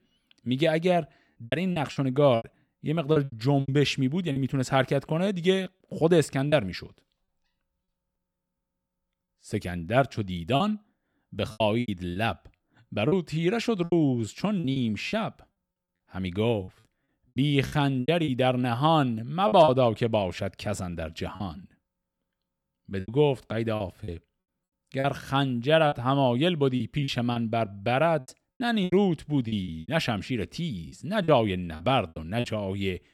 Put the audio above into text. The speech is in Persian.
میگه اگر در این نقشونگار یه مقدار جنبش می بود یعنی میتونست حرکت کنه دیگه خود اسکندر میشد سکندر چو دیدان به خواهید لب برو تیره شد روز چون نیم شب همی گفت بی خنجری در نهان مبادا که باشد کزن در جهان بدو گفت قید آفه گر خنجرت همایل بودی پیش من بر برت نه نیروت بودی نه شمشیر تیز نه جای نبرد و نه جای